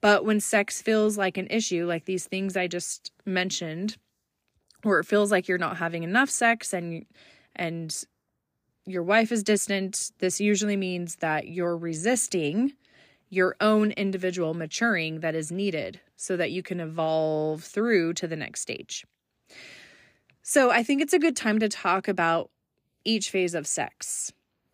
But when sex feels like an issue, like these things I just mentioned, where it feels like you're not having enough sex and, and your wife is distant, this usually means that you're resisting your own individual maturing that is needed so that you can evolve through to the next stage. So, I think it's a good time to talk about each phase of sex